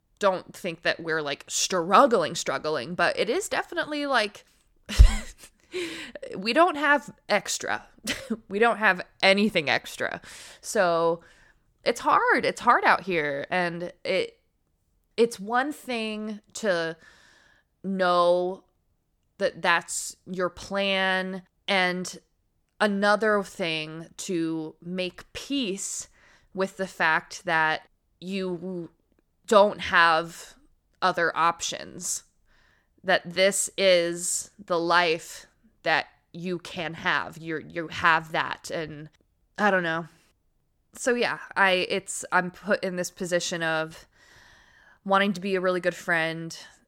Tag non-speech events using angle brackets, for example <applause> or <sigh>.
don't think that we're like struggling struggling but it is definitely like <laughs> we don't have extra <laughs> we don't have anything extra so it's hard it's hard out here and it it's one thing to know that that's your plan and another thing to make peace with the fact that you don't have other options that this is the life that you can have you you have that and I don't know. So yeah, I it's I'm put in this position of wanting to be a really good friend